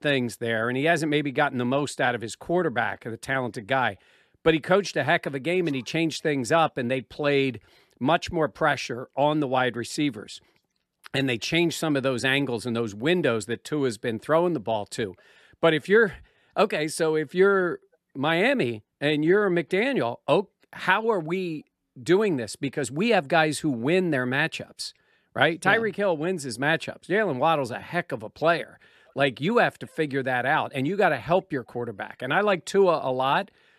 things there, and he hasn't maybe gotten the most out of his quarterback, a talented guy, but he coached a heck of a game, and he changed things up, and they played much more pressure on the wide receivers. And they change some of those angles and those windows that Tua's been throwing the ball to. But if you're okay, so if you're Miami and you're McDaniel, oh okay, how are we doing this? Because we have guys who win their matchups, right? Tyreek Hill wins his matchups. Jalen Waddle's a heck of a player. Like you have to figure that out. And you got to help your quarterback. And I like Tua a lot,